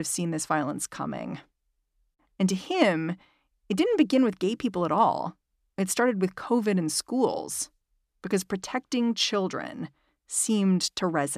have seen this violence coming. And to him, it didn't begin with gay people at all. It started with COVID and schools, because protecting children seemed to